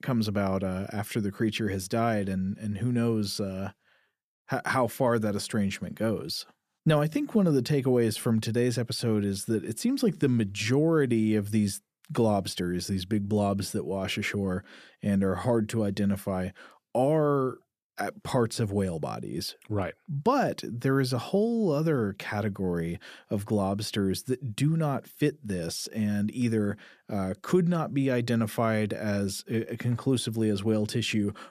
comes about uh, after the creature has died, and, and who knows uh, h- how far that estrangement goes. Now I think one of the takeaways from today's episode is that it seems like the majority of these globsters these big blobs that wash ashore and are hard to identify are parts of whale bodies. Right. But there is a whole other category of globsters that do not fit this and either uh, could not be identified as uh, conclusively as whale tissue